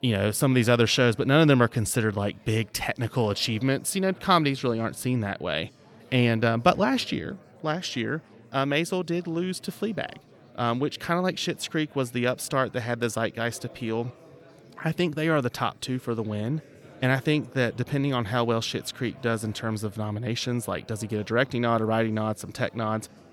You know, some of these other shows, but none of them are considered like big technical achievements. You know, comedies really aren't seen that way. And, um, but last year, last year, uh, Maisel did lose to Fleabag, um, which kind of like Shits Creek was the upstart that had the zeitgeist appeal. I think they are the top two for the win. And I think that depending on how well Shits Creek does in terms of nominations, like does he get a directing nod, a writing nod, some tech nods,